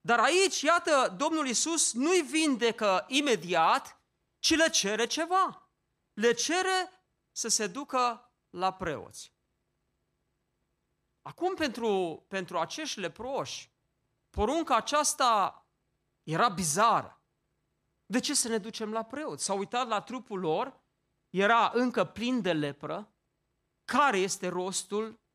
Dar aici, iată, Domnul Isus nu îi vindecă imediat, ci le cere ceva. Le cere să se ducă la preoți. Acum, pentru, pentru acești leproși, porunca aceasta era bizară. De ce să ne ducem la preoți? S-au uitat la trupul lor, era încă plin de lepră. Care este rostul